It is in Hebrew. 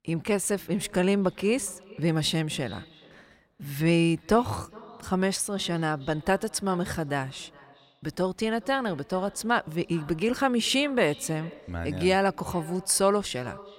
עם כסף, עם שקלים בכיס ועם השם שלה. והיא תוך 15 שנה בנתה את עצמה מחדש, בתור טינה טרנר, בתור עצמה, והיא בגיל 50 בעצם, מעניין. הגיעה לכוכבות סולו שלה.